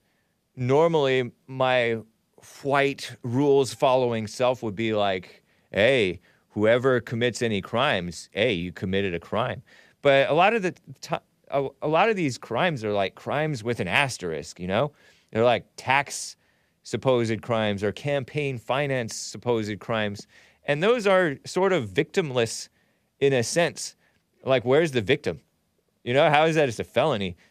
normally my white rules following self would be like hey whoever commits any crimes hey you committed a crime but a lot of the t- a lot of these crimes are like crimes with an asterisk you know they're like tax supposed crimes or campaign finance supposed crimes. And those are sort of victimless in a sense. Like, where's the victim? You know, how is that? It's a felony.